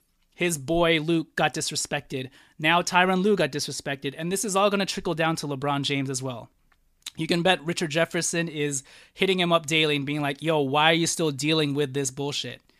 his boy luke got disrespected now tyron lou got disrespected and this is all going to trickle down to lebron james as well you can bet richard jefferson is hitting him up daily and being like yo why are you still dealing with this bullshit